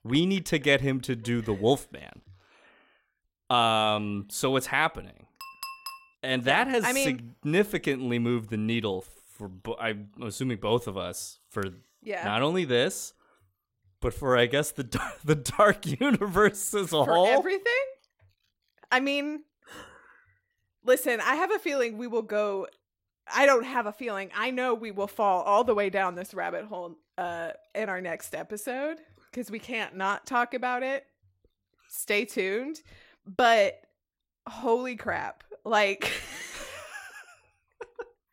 we need to get him to do the wolf man um so it's happening and that yeah. has I mean- significantly moved the needle for bo- I'm assuming both of us for yeah. not only this, but for I guess the dar- the dark universe as a whole. Everything. I mean, listen. I have a feeling we will go. I don't have a feeling. I know we will fall all the way down this rabbit hole uh, in our next episode because we can't not talk about it. Stay tuned. But holy crap, like.